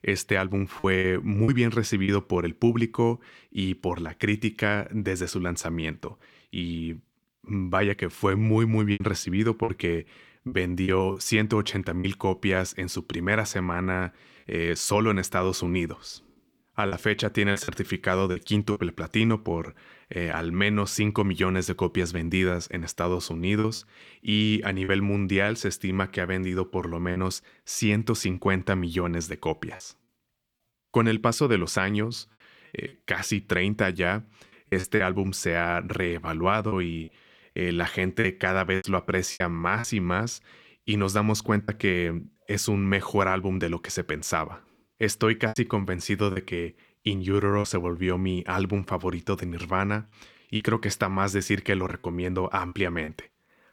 este álbum fue muy bien recibido por el público y por la crítica desde su lanzamiento. Y vaya que fue muy, muy bien recibido porque vendió 180 mil copias en su primera semana eh, solo en Estados Unidos. A la fecha tiene el certificado de quíntuple platino por eh, al menos 5 millones de copias vendidas en Estados Unidos, y a nivel mundial se estima que ha vendido por lo menos 150 millones de copias. Con el paso de los años, eh, casi 30 ya, este álbum se ha reevaluado y eh, la gente cada vez lo aprecia más y más, y nos damos cuenta que es un mejor álbum de lo que se pensaba. Estoy casi convencido de que In Utero se volvió mi álbum favorito de Nirvana, y creo que está más decir que lo recomiendo ampliamente,